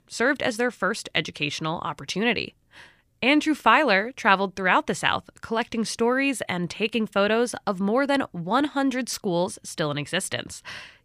served as their first educational opportunity andrew feiler traveled throughout the south collecting stories and taking photos of more than 100 schools still in existence